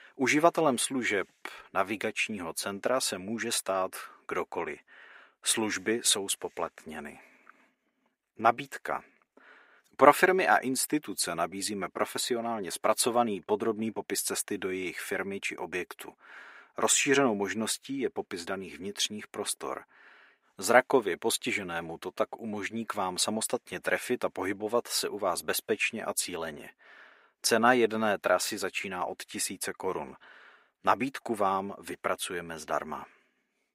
Uživatelem služeb navigačního centra se může stát kdokoliv. Služby jsou spoplatněny. Nabídka. Pro firmy a instituce nabízíme profesionálně zpracovaný podrobný popis cesty do jejich firmy či objektu. Rozšířenou možností je popis daných vnitřních prostor. Zrakově postiženému to tak umožní k vám samostatně trefit a pohybovat se u vás bezpečně a cíleně. Cena jedné trasy začíná od tisíce korun. Nabídku vám vypracujeme zdarma.